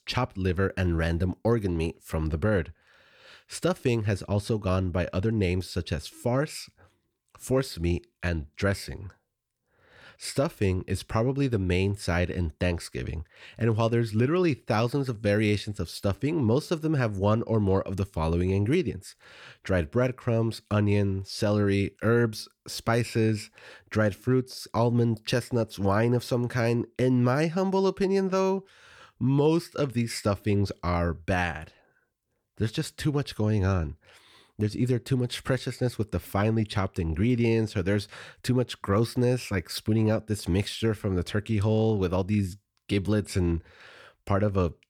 chopped liver and random organ meat from the bird. Stuffing has also gone by other names such as farce, forcemeat, and dressing. Stuffing is probably the main side in Thanksgiving. And while there's literally thousands of variations of stuffing, most of them have one or more of the following ingredients dried breadcrumbs, onion, celery, herbs, spices, dried fruits, almonds, chestnuts, wine of some kind. In my humble opinion, though, most of these stuffings are bad. There's just too much going on. There's either too much preciousness with the finely chopped ingredients, or there's too much grossness, like spooning out this mixture from the turkey hole with all these giblets and part of a